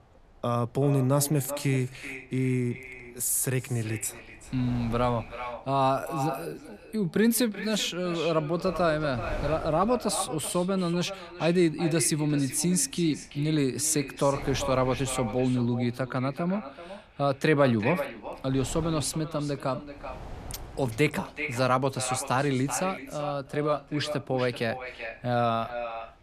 а, полни насмевки и срекни лица. М, браво. А, и у принцип, знаеш, работата еме. работа особено, наш, ајде и, и да си во медицински, нели, сектор кај што работиш со болни луѓе и така натаму, а, треба љубов, али особено сметам дека овдека за работа со стари лица а, треба уште повеќе